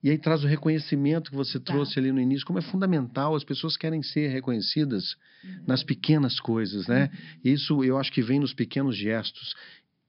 e aí traz o reconhecimento que você tá. trouxe ali no início. Como é fundamental, as pessoas querem ser reconhecidas uhum. nas pequenas coisas, né? Uhum. E isso eu acho que vem nos pequenos gestos.